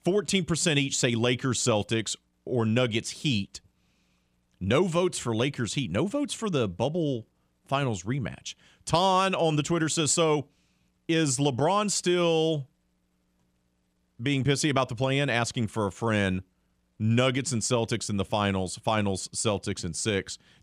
14% each say Lakers Celtics or Nuggets Heat. No votes for Lakers Heat, no votes for the bubble finals rematch. Ton on the Twitter says, "So, is LeBron still being pissy about the plan asking for a friend?" Nuggets and Celtics in the finals. Finals, Celtics in six.